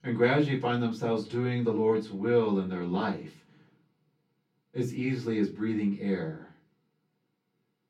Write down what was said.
And gradually find themselves doing the Lord's will in their life as easily as breathing air.